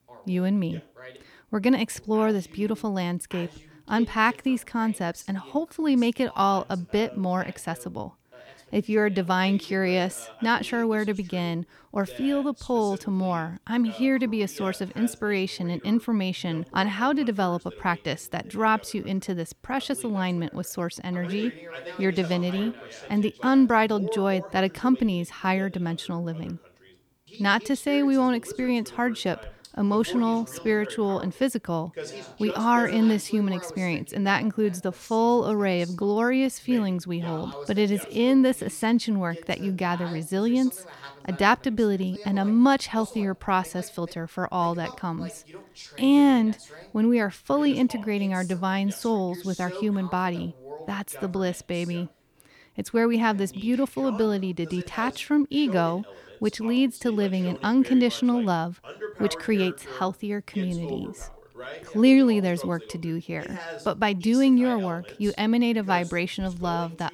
you and me. We're going to explore this beautiful landscape, unpack these concepts, and hopefully make it all a bit more accessible. If you are divine curious, not sure where to begin, or feel the pull to more, I'm here to be a source of inspiration and information on how to develop a practice that drops you into this precious alignment with source energy, your divinity, and the unbridled joy that accompanies higher dimensional living. Not to say we won't experience hardship, emotional, spiritual, and physical. We are in this human experience, and that includes the full array of glorious feelings we hold. But it is in this ascension work that you gather resilience, adaptability, and a much healthier process filter for all that comes. And when we are fully integrating our divine souls with our human body, that's the bliss, baby. It's where we have this beautiful ability to detach from ego, which leads to living in unconditional love, which creates healthier communities. Clearly, there's work to do here, but by doing your work, you emanate a vibration of love that